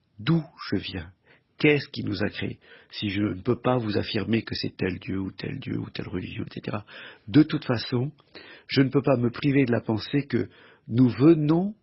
d'où je viens, qu'est-ce qui nous a créé si je ne peux pas vous affirmer que c'est tel dieu ou tel dieu ou telle religion etc de toute façon je ne peux pas me priver de la pensée que nous venons